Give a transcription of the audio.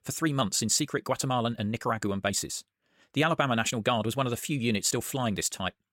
for three months in secret Guatemalan and Nicaraguan bases. The Alabama National Guard was one of the few units still flying this type,